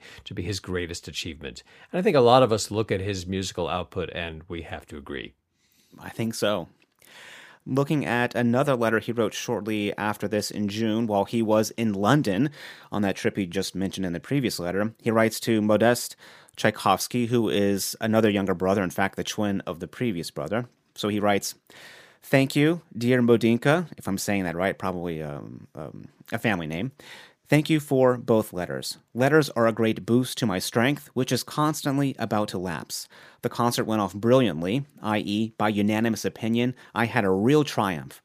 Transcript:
to be his greatest achievement and i think a lot of us look at his musical output and we have to agree i think so looking at another letter he wrote shortly after this in june while he was in london on that trip he just mentioned in the previous letter he writes to modest tchaikovsky who is another younger brother in fact the twin of the previous brother so he writes Thank you, dear Modinka, if I'm saying that right, probably um, um, a family name. Thank you for both letters. Letters are a great boost to my strength, which is constantly about to lapse. The concert went off brilliantly, i.e., by unanimous opinion, I had a real triumph,